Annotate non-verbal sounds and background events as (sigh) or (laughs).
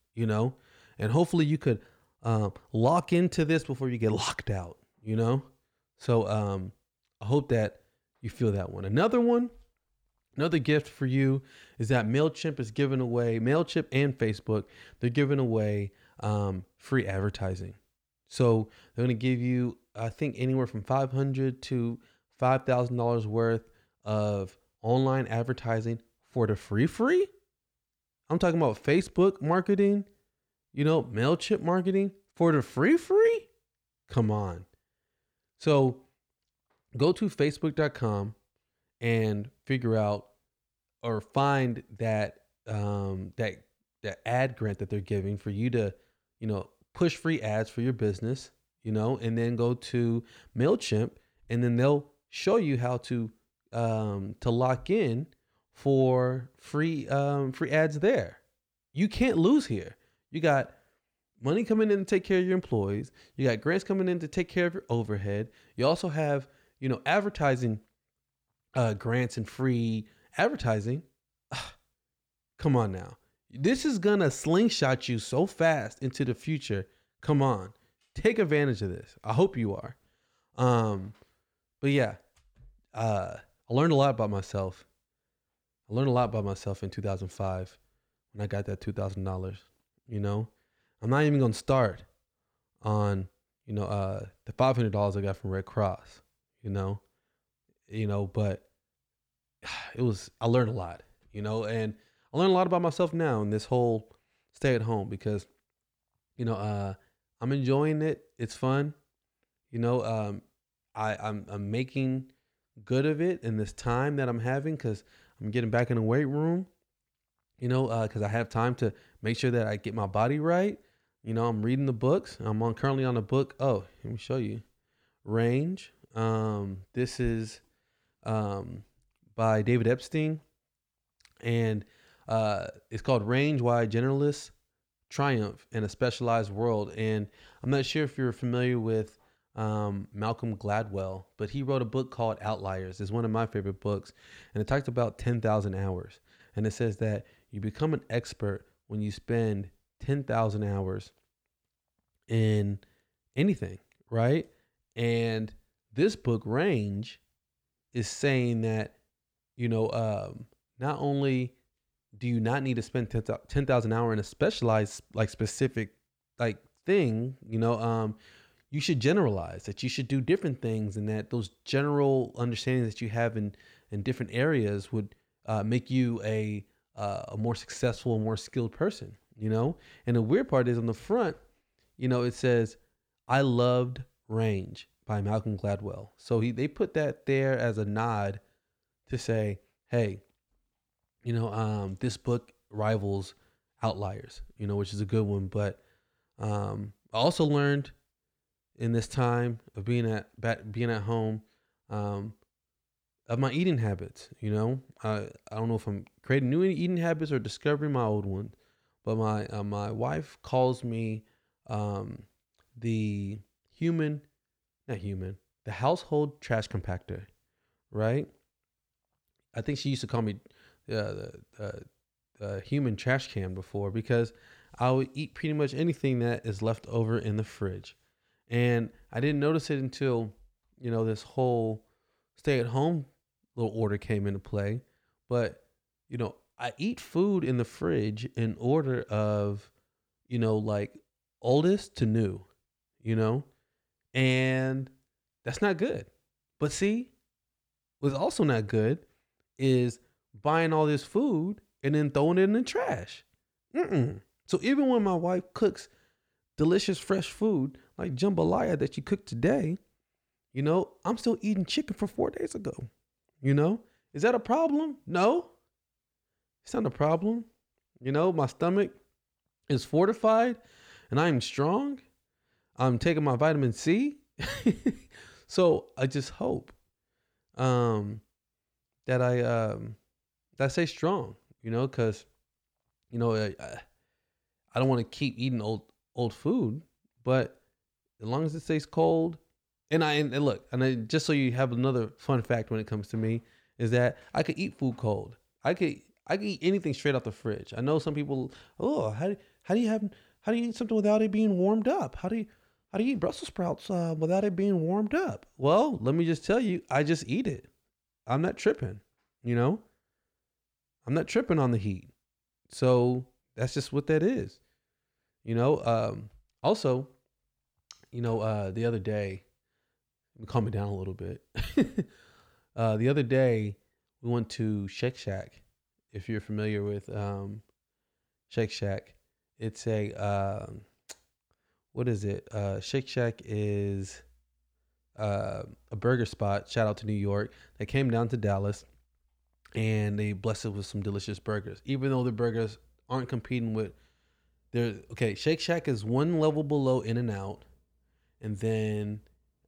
You know and hopefully you could. Uh, lock into this before you get locked out you know so um, i hope that you feel that one another one another gift for you is that mailchimp is giving away mailchimp and facebook they're giving away um, free advertising so they're going to give you i think anywhere from 500 to $5000 worth of online advertising for the free free i'm talking about facebook marketing you know, MailChimp marketing for the free free? Come on. So go to Facebook.com and figure out or find that um that that ad grant that they're giving for you to you know push free ads for your business, you know, and then go to MailChimp and then they'll show you how to um to lock in for free um, free ads there. You can't lose here. You got money coming in to take care of your employees. You got grants coming in to take care of your overhead. You also have, you know, advertising uh, grants and free advertising. Ugh, come on now. This is going to slingshot you so fast into the future. Come on. Take advantage of this. I hope you are. Um, but yeah, uh, I learned a lot about myself. I learned a lot about myself in 2005 when I got that $2,000 you know i'm not even gonna start on you know uh the $500 i got from red cross you know you know but it was i learned a lot you know and i learned a lot about myself now in this whole stay at home because you know uh i'm enjoying it it's fun you know um i i'm, I'm making good of it in this time that i'm having because i'm getting back in the weight room you know, because uh, I have time to make sure that I get my body right. You know, I'm reading the books. I'm on, currently on a book. Oh, let me show you Range. Um, this is um, by David Epstein. And uh, it's called Range Why Generalists Triumph in a Specialized World. And I'm not sure if you're familiar with um, Malcolm Gladwell, but he wrote a book called Outliers. It's one of my favorite books. And it talks about 10,000 hours. And it says that. You become an expert when you spend 10,000 hours in anything, right? And this book range is saying that, you know, um, not only do you not need to spend 10,000 hour in a specialized, like specific like thing, you know, um, you should generalize that you should do different things. And that those general understandings that you have in, in different areas would uh, make you a. Uh, a more successful, more skilled person, you know. And the weird part is, on the front, you know, it says, "I Loved Range" by Malcolm Gladwell. So he they put that there as a nod to say, "Hey, you know, um, this book rivals Outliers," you know, which is a good one. But um, I also learned in this time of being at being at home. Um, of my eating habits, you know, I I don't know if I'm creating new eating habits or discovering my old ones, but my uh, my wife calls me um, the human, not human, the household trash compactor, right? I think she used to call me uh, the, uh, the human trash can before because I would eat pretty much anything that is left over in the fridge, and I didn't notice it until you know this whole stay at home little order came into play but you know i eat food in the fridge in order of you know like oldest to new you know and that's not good but see what's also not good is buying all this food and then throwing it in the trash Mm-mm. so even when my wife cooks delicious fresh food like jambalaya that she cooked today you know i'm still eating chicken from four days ago you know? Is that a problem? No. It's not a problem. You know, my stomach is fortified and I'm strong. I'm taking my vitamin C. (laughs) so, I just hope um that I um that I stay strong, you know, cuz you know I I don't want to keep eating old old food, but as long as it stays cold, and I and look and I, just so you have another fun fact when it comes to me is that I could eat food cold. I could I could eat anything straight out the fridge. I know some people. Oh, how do how do you have how do you eat something without it being warmed up? How do you how do you eat Brussels sprouts uh, without it being warmed up? Well, let me just tell you, I just eat it. I'm not tripping, you know. I'm not tripping on the heat. So that's just what that is, you know. Um, also, you know, uh, the other day calm me down a little bit (laughs) uh, the other day we went to shake shack if you're familiar with um, shake shack it's a uh, what is it uh, shake shack is uh, a burger spot shout out to new york they came down to dallas and they blessed it with some delicious burgers even though the burgers aren't competing with their okay shake shack is one level below in and out and then